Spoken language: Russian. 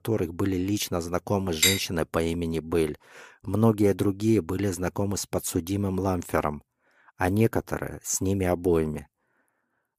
были лично знакомы с женщиной по имени Бейль, многие другие были знакомы с подсудимым Ламфером, а некоторые с ними обоими.